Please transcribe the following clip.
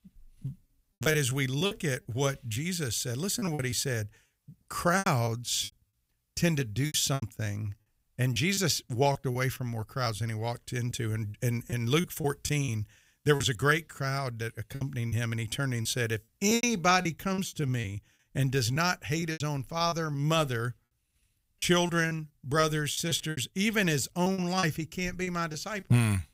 but as we look at what Jesus said, listen to what he said. Crowds tend to do something. And Jesus walked away from more crowds than he walked into. And in and, and Luke 14, there was a great crowd that accompanied him. And he turned and said, If anybody comes to me and does not hate his own father, mother, children, brothers, sisters, even his own life, he can't be my disciple. Mm.